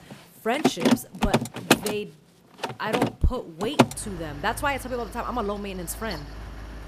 friendships but they i don't put weight to them that's why i tell people all the time i'm a low maintenance friend